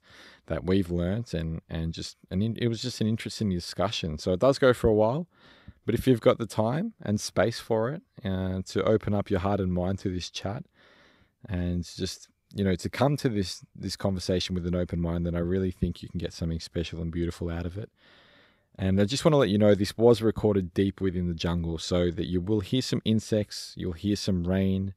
that we've learnt, and and just and it was just an interesting discussion. So it does go for a while, but if you've got the time and space for it, uh, to open up your heart and mind to this chat, and just you know to come to this this conversation with an open mind, then I really think you can get something special and beautiful out of it. And I just want to let you know this was recorded deep within the jungle, so that you will hear some insects, you'll hear some rain,